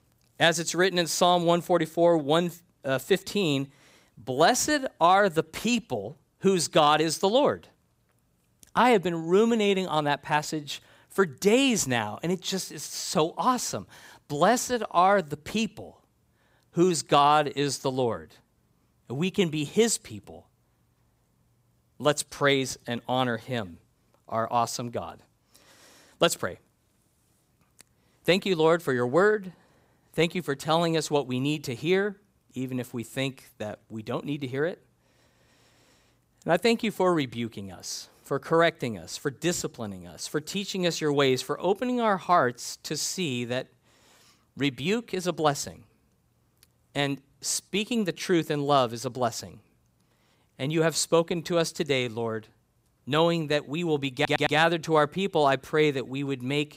as it's written in Psalm one forty four one fifteen. Blessed are the people whose God is the Lord. I have been ruminating on that passage for days now, and it just is so awesome. Blessed are the people whose God is the Lord. We can be His people. Let's praise and honor Him, our awesome God. Let's pray. Thank you, Lord, for your word. Thank you for telling us what we need to hear, even if we think that we don't need to hear it. And I thank you for rebuking us, for correcting us, for disciplining us, for teaching us your ways, for opening our hearts to see that rebuke is a blessing and speaking the truth in love is a blessing. And you have spoken to us today, Lord. Knowing that we will be gathered to our people, I pray that we would make